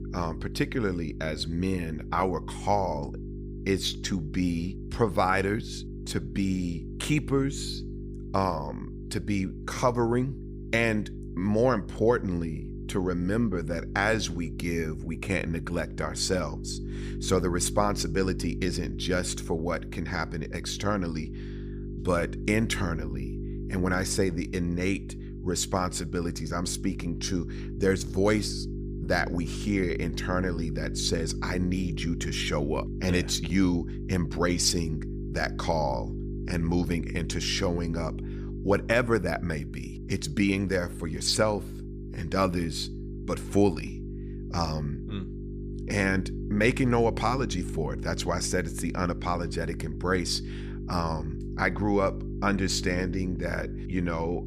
um, particularly as men, our call is to be providers, to be keepers, um, to be covering and more importantly to remember that as we give we can't neglect ourselves so the responsibility isn't just for what can happen externally but internally and when i say the innate responsibilities i'm speaking to there's voice that we hear internally that says i need you to show up and it's you embracing that call and moving into showing up Whatever that may be, it's being there for yourself and others, but fully, um, mm. and making no apology for it. That's why I said it's the unapologetic embrace. Um, I grew up understanding that you know